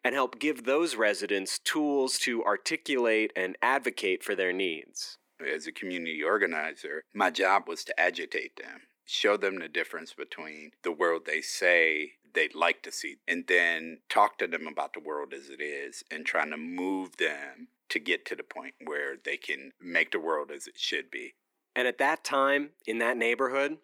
and help give those residents tools to articulate and advocate for their needs. As a community organizer, my job was to agitate them, show them the difference between the world they say they'd like to see, and then talk to them about the world as it is and trying to move them to get to the point where they can make the world as it should be. And at that time, in that neighborhood,